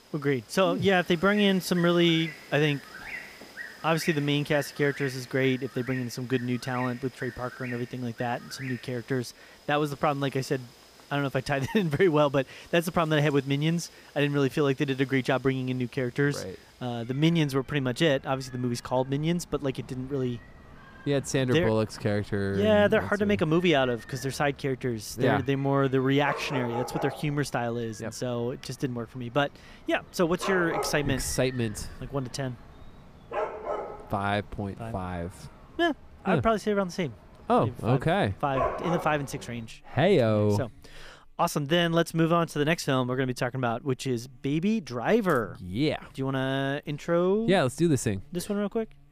agreed so yeah, yeah if they bring in some really i think. Obviously, the main cast of characters is great if they bring in some good new talent with Trey Parker and everything like that and some new characters. That was the problem. Like I said, I don't know if I tied that in very well, but that's the problem that I had with Minions. I didn't really feel like they did a great job bringing in new characters. Right. Uh, the Minions were pretty much it. Obviously, the movie's called Minions, but like it didn't really... Yeah, it's Sandra Bullock's character. Yeah, they're hard to right. make a movie out of because they're side characters. They're, yeah. they're more the reactionary. That's what their humor style is. Yep. And so it just didn't work for me. But yeah. So what's your excitement? Excitement. Like one to ten. 5.5. 5. Yeah, huh. I'd probably say around the same. Oh, five, okay. Five In the five and six range. Hey, oh. Okay, so awesome. Then let's move on to the next film we're going to be talking about, which is Baby Driver. Yeah. Do you want to intro? Yeah, let's do this thing. This one, real quick?